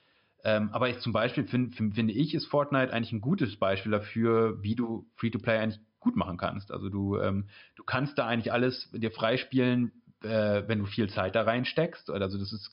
aber ich zum Beispiel finde find ich ist Fortnite eigentlich ein gutes Beispiel dafür, wie du Free to play eigentlich gut machen kannst. Also du, ähm, du kannst da eigentlich alles mit dir freispielen, äh, wenn du viel Zeit da reinsteckst oder also das ist